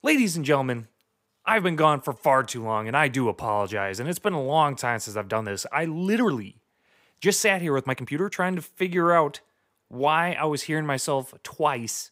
Ladies and gentlemen, I've been gone for far too long and I do apologize. And it's been a long time since I've done this. I literally just sat here with my computer trying to figure out why I was hearing myself twice,